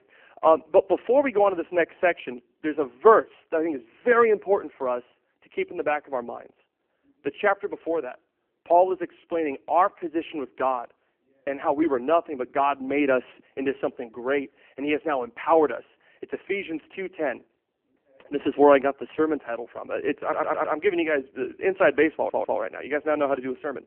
Um, but before we go on to this next section, there's a verse that I think is very important for us to keep in the back of our minds. The chapter before that, Paul is explaining our position with God and how we were nothing but God made us into something great and he has now empowered us. It's Ephesians 2.10. This is where I got the sermon title from. It's, I'm giving you guys inside baseball right now. You guys now know how to do a sermon.